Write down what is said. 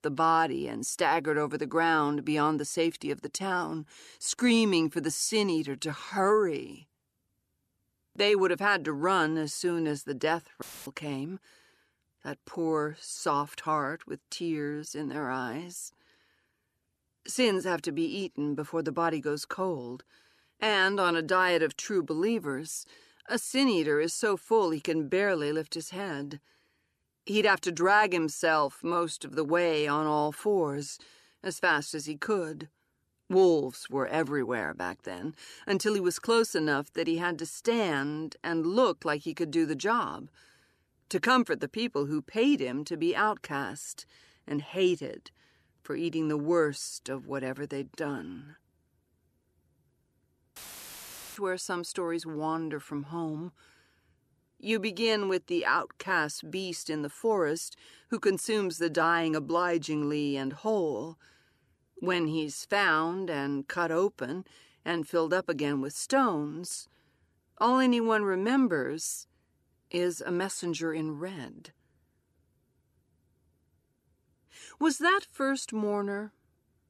the body and staggered over the ground beyond the safety of the town, screaming for the sin eater to hurry. They would have had to run as soon as the death rattle came, that poor soft heart with tears in their eyes. Sins have to be eaten before the body goes cold, and on a diet of true believers, a sin eater is so full he can barely lift his head. He'd have to drag himself most of the way on all fours, as fast as he could. Wolves were everywhere back then, until he was close enough that he had to stand and look like he could do the job, to comfort the people who paid him to be outcast and hated for eating the worst of whatever they'd done. Strange where some stories wander from home. You begin with the outcast beast in the forest who consumes the dying obligingly and whole. When he's found and cut open and filled up again with stones, all anyone remembers is a messenger in red. Was that first mourner